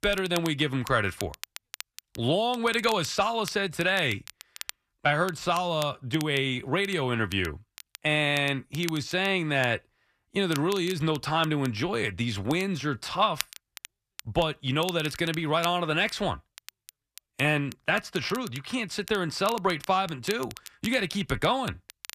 better than we give them credit for. Long way to go. As Sala said today, I heard Sala do a radio interview, and he was saying that. You know, there really is no time to enjoy it. These wins are tough, but you know that it's going to be right on to the next one, and that's the truth. You can't sit there and celebrate five and two. You got to keep it going.